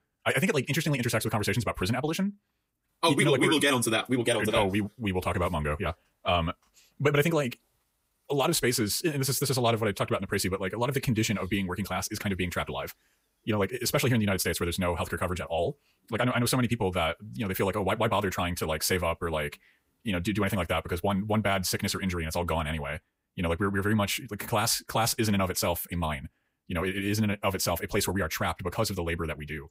I, I think it like interestingly intersects with conversations about prison abolition. Oh, you, you we know, will like we will get onto that. We will get onto oh, that. Oh, we we will talk about Mongo, yeah. Um but but I think like a lot of spaces and this is this is a lot of what I talked about in the precy, but like a lot of the condition of being working class is kind of being trapped alive. You know, like especially here in the United States where there's no healthcare coverage at all like I know, I know so many people that you know they feel like oh why, why bother trying to like save up or like you know do, do anything like that because one one bad sickness or injury and it's all gone anyway you know like we're, we're very much like class class isn't and of itself a mine you know it, it isn't in and of itself a place where we are trapped because of the labor that we do